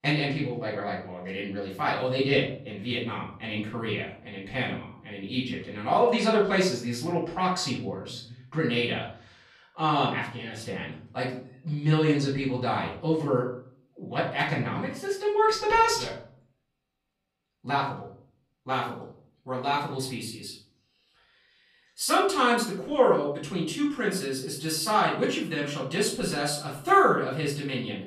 and and people like are like well they didn't really fight oh they did in vietnam and in korea and in panama and in egypt and in all of these other places these little proxy wars mm-hmm. grenada um afghanistan like millions of people died over what economic system works the best yeah. laughable laughable we're a laughable species Sometimes the quarrel between two princes is decide which of them shall dispossess a third of his dominion,